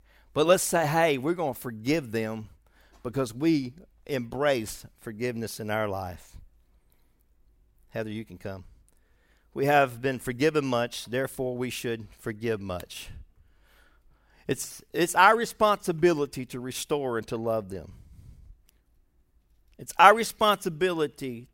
But let's say, "Hey, we're going to forgive them because we embrace forgiveness in our life." Heather, you can come. We have been forgiven much, therefore we should forgive much. It's, it's our responsibility to restore and to love them. It's our responsibility